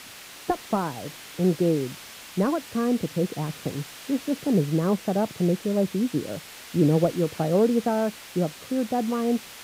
Step five engage. Now it's time to take action. Your system is now set up to make your life easier. You know what your priorities are, you have clear deadlines,